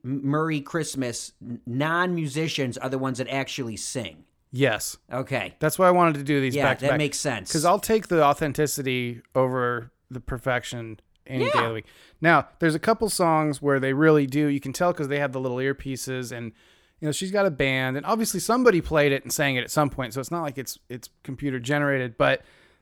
Murray Christmas non-musicians are the ones that actually sing. Yes. Okay. That's why I wanted to do these. back Yeah, back-to-back. that makes sense. Because I'll take the authenticity over the perfection. Week. Yeah. Now, there's a couple songs where they really do. You can tell because they have the little earpieces and you know, she's got a band, and obviously somebody played it and sang it at some point, so it's not like it's it's computer generated, but